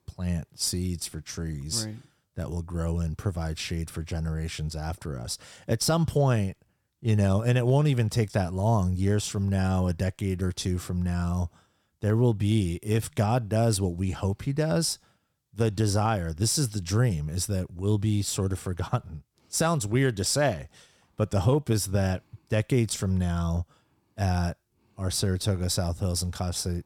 plant seeds for trees right. that will grow and provide shade for generations after us. At some point, you know, and it won't even take that long. Years from now, a decade or two from now, there will be. If God does what we hope He does, the desire, this is the dream, is that we'll be sort of forgotten. Sounds weird to say, but the hope is that decades from now, at our Saratoga South Hills and